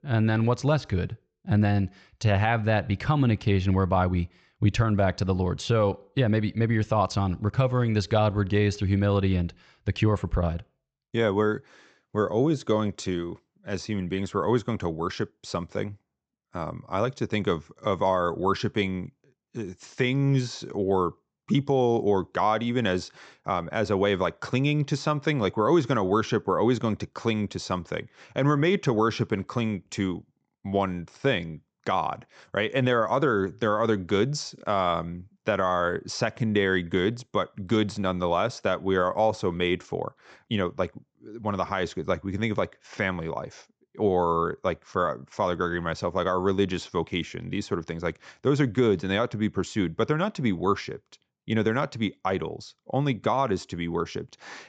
and then what's less good, and then to have that become an occasion whereby we, we turn back to the Lord. So, yeah, maybe, maybe your thoughts on recovering this Godward gaze through humility and the cure for pride. Yeah, we're, we're always going to, as human beings, we're always going to worship something. Um, I like to think of of our worshiping things or people or God even as um, as a way of like clinging to something. Like we're always going to worship, we're always going to cling to something, and we're made to worship and cling to one thing, God, right? And there are other there are other goods um, that are secondary goods, but goods nonetheless that we are also made for. You know, like one of the highest goods, like we can think of, like family life. Or, like, for Father Gregory and myself, like, our religious vocation, these sort of things, like, those are goods and they ought to be pursued, but they're not to be worshipped. You know they're not to be idols. Only God is to be worshipped,